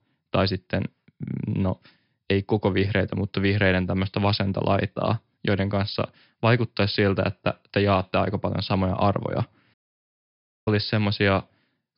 tai sitten, no ei koko vihreitä, mutta vihreiden tämmöistä vasenta laitaa, joiden kanssa vaikuttaisi siltä, että te jaatte aika paljon samoja arvoja. olisi sellaisia